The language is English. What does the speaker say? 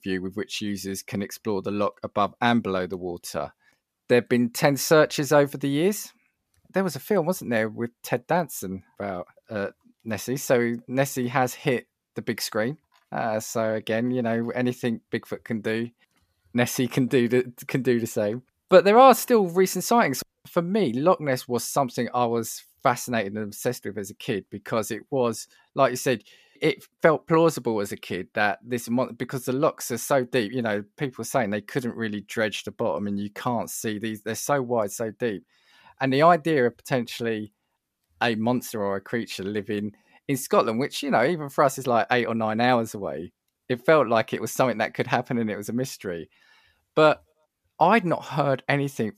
View with which users can explore the lock above and below the water. There have been 10 searches over the years. There was a film, wasn't there, with Ted Danson about uh, Nessie? So Nessie has hit the big screen. Uh, so again, you know, anything Bigfoot can do, Nessie can do the can do the same. But there are still recent sightings. For me, Loch Ness was something I was fascinated and obsessed with as a kid because it was, like you said, it felt plausible as a kid that this, mon- because the lochs are so deep, you know, people saying they couldn't really dredge the bottom and you can't see these, they're so wide, so deep. And the idea of potentially a monster or a creature living in Scotland, which, you know, even for us is like eight or nine hours away, it felt like it was something that could happen and it was a mystery. But I'd not heard anything